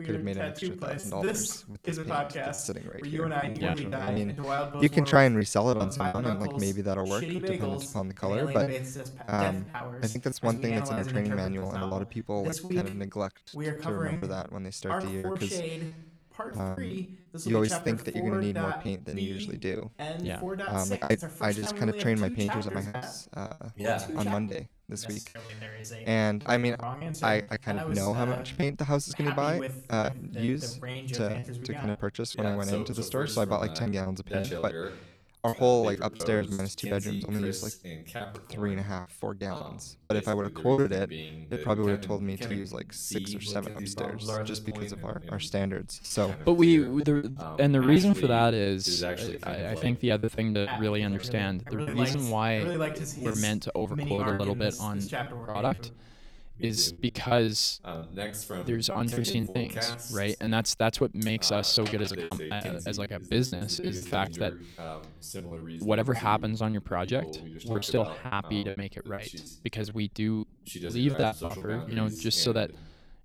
Could have made an extra thousand dollars with this paint that's sitting right here, unfortunately. Yeah. I mean, you can try and resell it on someone, and like maybe that'll work dependent upon the color. But um, I think that's one thing that's in our training manual. And a lot of people like kind of neglect t- to remember that when they start the year because um, you always think that you're going to need more paint than you usually do. Yeah. Um, like I I just kind of trained my painters at my house uh, on Monday this week. And I mean, I, I kind of know how much paint the house is going to buy. Uh, use to to kind of purchase when I went into the store. So I bought like 10 gallons of paint, but our whole like upstairs minus two bedrooms only used like three and a half, four gallons. But if I would have quoted it, it probably would have told me to use like six or seven upstairs just because of our, our standards. So, but we, the, and the reason for that is uh, I think the other thing to really understand the reason why we're meant to overquote a little bit on product is because. There's unforeseen things, right? And that's that's what makes us so good as a comp- as like a business is the fact that whatever happens on your project, we're still happy to make it right because we do leave that buffer, you know, just so that